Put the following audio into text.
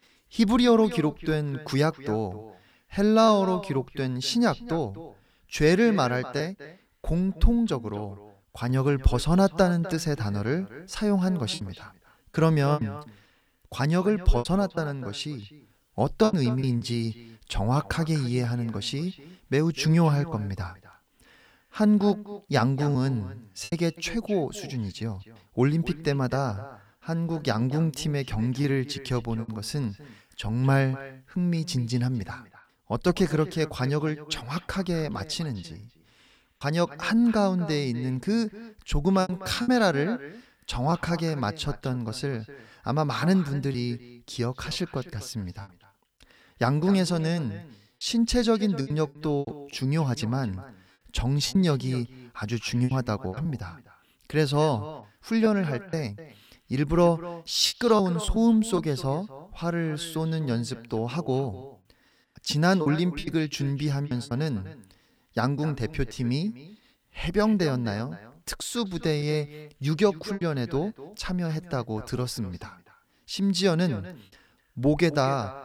히브리어로 기록된 구약도 헬라어로 기록된 신약도 죄를 말할 때 공통적으로 관역을 벗어났다는 뜻의 단어를 사용한 것입니다. 그러면 관역을 벗어났다는 것이 어떤 의미인지 정확하게 이해하는 것이 매우 중요할 겁니다. 한국 양궁은 세계 최고 수준이지요. 올림픽 때마다 한국 양궁 팀의 경기를 지켜보는 것은 정말 흥미진진합니다. 어떻게 그렇게 관역을 정확하게 맞히는지, 관역 한 가운데에 있는 그 조그만 카메라를 정확하게 맞췄던 것을 아마 많은 분들이 기억하실 것 같습니다. 양궁에서는 신체적인 능력도 중요하지만 정신력이 아주 중요하다고 합니다. 그래서 훈련을 할때 일부러 시끄러운 소음 속에서 활을 쏘는 연습도 하고, 지난 올림픽을 준비하면서는 양궁 대표팀이 해병대였나요? 특수부대의 유격훈련에도 참여했다고 들었습니다. 심지어는 목에다